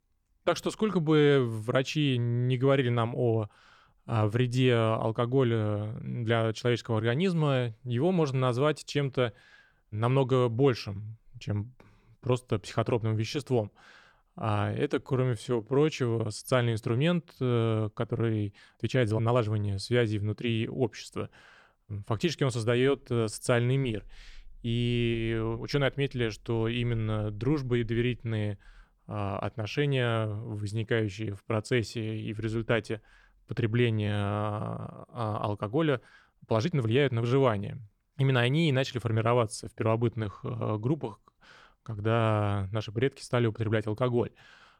Так что сколько бы врачи не говорили нам о вреде алкоголя для человеческого организма его можно назвать чем-то намного большим, чем просто психотропным веществом. А это, кроме всего прочего, социальный инструмент, который отвечает за налаживание связей внутри общества. Фактически он создает социальный мир. И ученые отметили, что именно дружбы и доверительные отношения, возникающие в процессе и в результате потребления алкоголя положительно влияют на выживание. Именно они и начали формироваться в первобытных группах, когда наши предки стали употреблять алкоголь.